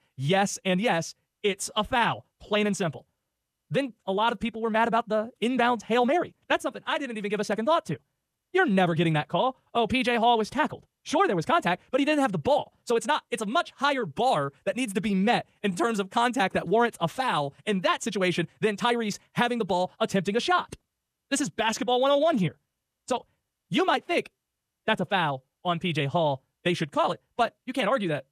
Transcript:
Yes and yes, it's a foul, plain and simple. Then a lot of people were mad about the inbound Hail Mary. That's something I didn't even give a second thought to. You're never getting that call. Oh, PJ Hall was tackled. Sure there was contact, but he didn't have the ball. So it's not it's a much higher bar that needs to be met. In terms of contact that warrants a foul in that situation, than Tyrese having the ball attempting a shot. This is basketball 101 here. So you might think that's a foul on PJ Hall. They should call it, but you can't argue that